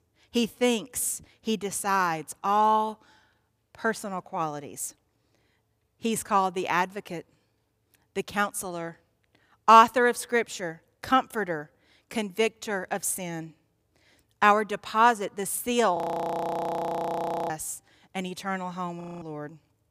he thinks, he decides all personal qualities. He's called the advocate, the counselor. Author of Scripture, Comforter, Convictor of Sin. Our deposit, the seal us an eternal home with Lord.